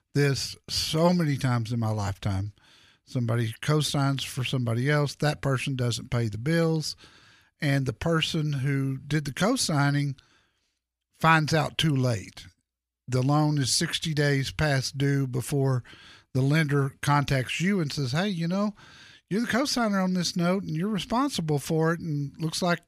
this so many times in my lifetime. Somebody co signs for somebody else, that person doesn't pay the bills, and the person who did the co signing finds out too late the loan is 60 days past due before the lender contacts you and says hey you know you're the co-signer on this note and you're responsible for it and looks like